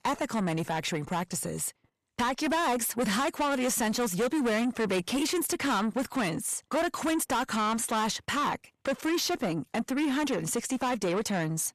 ethical manufacturing practices. Pack your bags with high quality essentials you'll be wearing for vacations to come with Quince. Go to quince.com/pack for free shipping and 365 day returns.